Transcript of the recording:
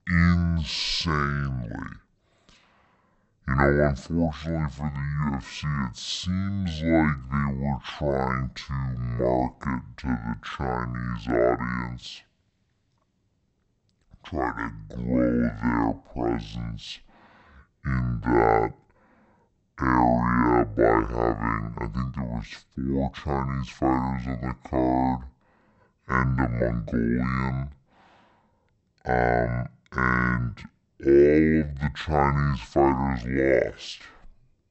insanely. You know, unfortunately for the UFC, it seems like they were trying to market to the Chinese audience, try to grow their presence in that area by having, I think there was four Chinese fighters on the card. And a Mongolian. Um, and all of the Chinese fighters lost